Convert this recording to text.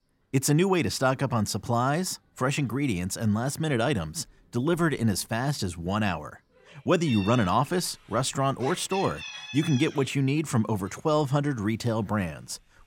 It's a new way to stock up on supplies, fresh ingredients, and last minute items delivered in as fast as one hour. Whether you run an office, restaurant, or store, you can get what you need from over 1,200 retail brands